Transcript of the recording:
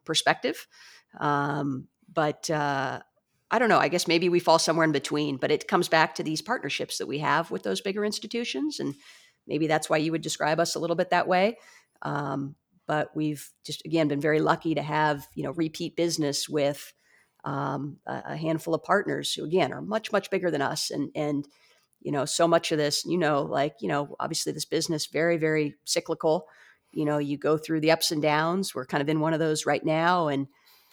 perspective um, but uh, i don't know i guess maybe we fall somewhere in between but it comes back to these partnerships that we have with those bigger institutions and maybe that's why you would describe us a little bit that way um, but we've just again been very lucky to have you know repeat business with um a handful of partners who again are much much bigger than us and and you know so much of this you know like you know obviously this business very very cyclical you know you go through the ups and downs we're kind of in one of those right now and